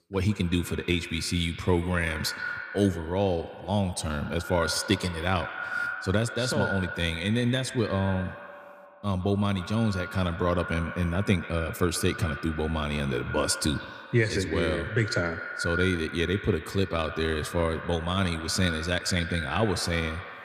what he can do for the hbcu programs overall long term as far as sticking it out so that's that's so, my only thing and then that's what um um, Bomani Jones had kind of brought up him, and I think uh first take kind of threw Bomani under the bus too. Yes, as it well, did. big time. So they, yeah, they put a clip out there as far as Bomani was saying the exact same thing I was saying,